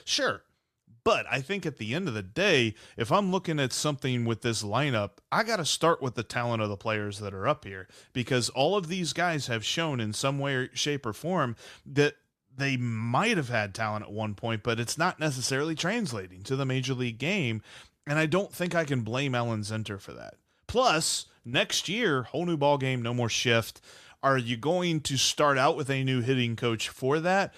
Sure. But I think at the end of the day, if I'm looking at something with this lineup, I got to start with the talent of the players that are up here because all of these guys have shown in some way, shape, or form that they might have had talent at one point, but it's not necessarily translating to the major league game. And I don't think I can blame Allen Zenter for that. Plus, next year, whole new ball game, no more shift are you going to start out with a new hitting coach for that